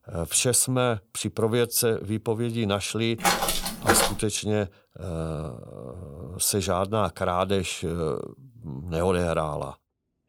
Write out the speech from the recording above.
Vše jsme při prověce výpovědi našli a skutečně se žádná krádež neodehrála.